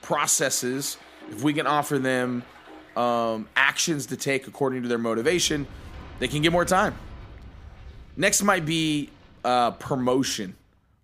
processes if we can offer them um, actions to take according to their motivation they can get more time next might be uh, promotion